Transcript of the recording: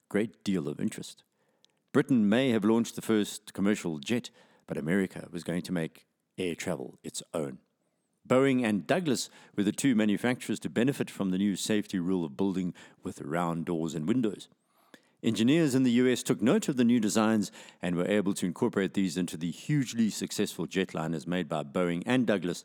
great deal of interest. Britain may have launched the first commercial jet. But America was going to make air travel its own. Boeing and Douglas were the two manufacturers to benefit from the new safety rule of building with round doors and windows. Engineers in the US took note of the new designs and were able to incorporate these into the hugely successful jetliners made by Boeing and Douglas